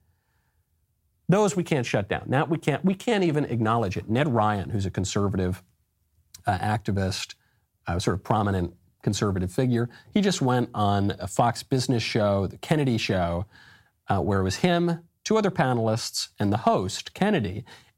those we can't shut down. Now we can't, we can't even acknowledge it. Ned Ryan, who's a conservative uh, activist, uh, sort of prominent conservative figure, he just went on a Fox Business Show, The Kennedy Show, uh, where it was him, two other panelists, and the host, Kennedy,